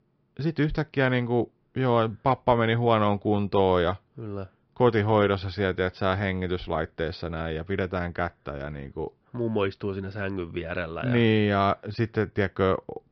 sitten yhtäkkiä niin kuin, joo, pappa meni huonoon kuntoon ja Kyllä. Kotihoidossa sieltä, että saa hengityslaitteessa näin ja pidetään kättä. Ja niin kuin... Mummo istuu siinä sängyn vierellä. Ja... Niin ja, ja sitten tiedätkö,